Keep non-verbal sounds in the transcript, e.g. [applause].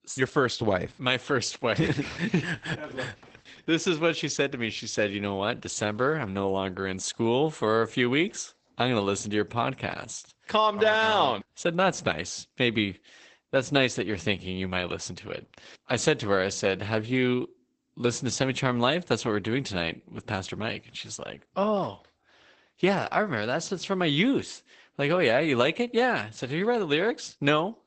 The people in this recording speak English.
your first wife. My first wife. [laughs] [laughs] This is what she said to me. She said, you know what? December, I'm no longer in school for a few weeks. I'm going to listen to your podcast. Calm down. Uh-huh. I said, that's nice. Maybe that's nice that you're thinking you might listen to it. I said to her, I said, have you listened to semi Charm Life? That's what we're doing tonight with Pastor Mike. And she's like, oh, yeah, I remember. That's so it's for my youth. I'm like, oh, yeah, you like it? Yeah. I said, Do you read the lyrics? No.